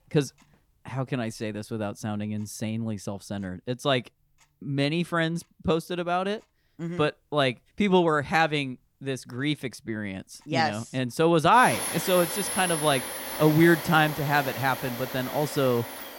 how can i say this without sounding insanely self-centered it's like many friends posted about it mm-hmm. but like people were having this grief experience Yes. You know? and so was i and so it's just kind of like a weird time to have it happen but then also